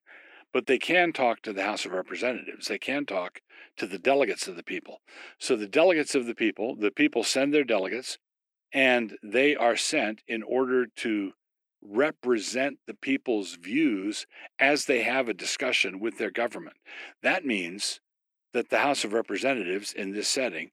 But they can talk to the House of Representatives. They can talk to the delegates of the people. So the delegates of the people, the people send their delegates and they are sent in order to represent the people's views as they have a discussion with their government. That means that the House of Representatives in this setting